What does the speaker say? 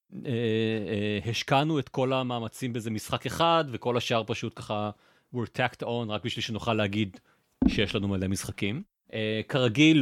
uh, השקענו את כל המאמצים באיזה משחק אחד וכל השאר פשוט ככה we're tacked on, רק בשביל שנוכל להגיד שיש לנו מלא משחקים uh, כרגיל